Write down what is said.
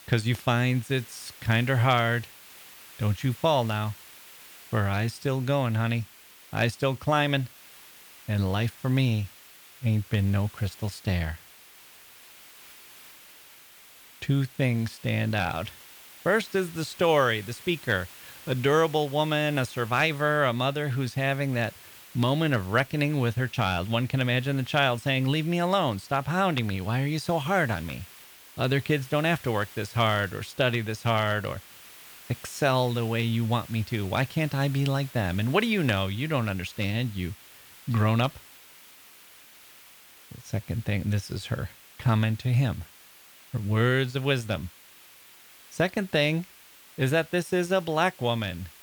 cause you finds it's kinder hard don't you fall now for i's still goin honey i still climbing and life for me ain't been no crystal stair two things stand out first is the story the speaker a durable woman a survivor a mother who's having that moment of reckoning with her child one can imagine the child saying leave me alone stop hounding me why are you so hard on me. other kids don't have to work this hard or study this hard or. Excel the way you want me to. Why can't I be like them? And what do you know? You don't understand, you grown up. The second thing, this is her comment to him, her words of wisdom. Second thing is that this is a black woman.